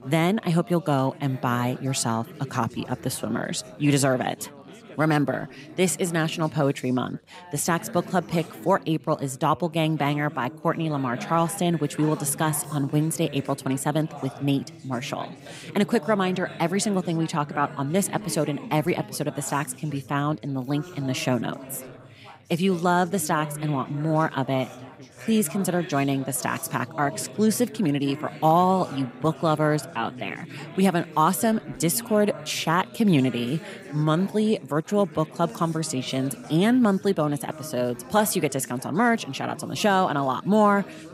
Then I hope you'll go and buy yourself a copy of The Swimmers. You deserve it. Remember, this is National Poetry Month. The Stacks Book Club pick for April is Doppelgang Banger by Courtney Lamar Charleston, which we will discuss on Wednesday, April 27th with Nate Marshall. And a quick reminder every single thing we talk about on this episode and every episode of the Stacks can be found in the link in the show notes. If you love the Stacks and want more of it, please consider joining the stacks pack our exclusive community for all you book lovers out there we have an awesome discord chat community monthly virtual book club conversations and monthly bonus episodes plus you get discounts on merch and shout outs on the show and a lot more